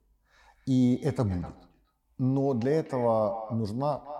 и это будет. Но для этого нужна